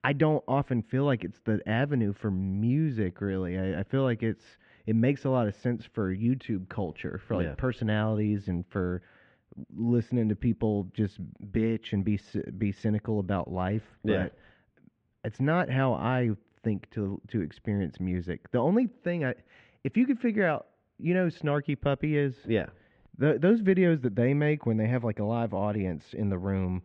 i don't often feel like it's the avenue for music really I, I feel like it's it makes a lot of sense for youtube culture for like yeah. personalities and for Listening to people just bitch and be be cynical about life, but yeah. it's not how I think to to experience music. The only thing I, if you could figure out, you know, Snarky Puppy is, yeah, the, those videos that they make when they have like a live audience in the room